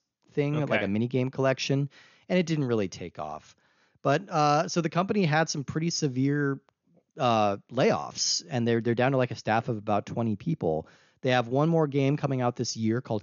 thing, okay. like a minigame collection. And it didn't really take off. But uh, so the company had some pretty severe. Uh, layoffs and they're they're down to like a staff of about 20 people they have one more game coming out this year